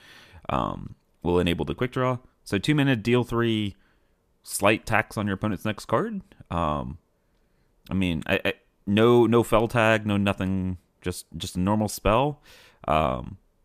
um Will enable the quick draw. So two minute deal three, slight tax on your opponent's next card. Um, I mean, I, I no, no fell tag, no nothing. Just, just a normal spell. Um, I